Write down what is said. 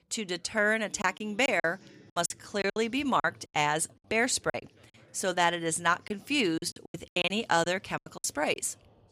to deter an attacking bear must clearly be marked as bear spray so that it is not confused with any other chemical sprays.